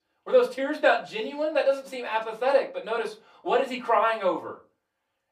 Were those tears not genuine? That doesn't seem apathetic, but notice, what is he crying over?